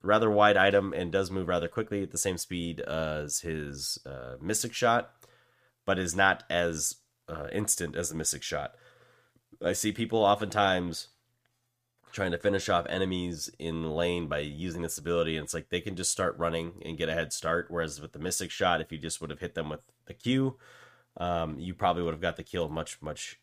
rather wide item and does move rather quickly at the same speed as his uh, mystic shot but is not as uh, instant as the mystic shot i see people oftentimes trying to finish off enemies in lane by using this ability and it's like they can just start running and get a head start whereas with the mystic shot if you just would have hit them with the q um, you probably would have got the kill much much uh,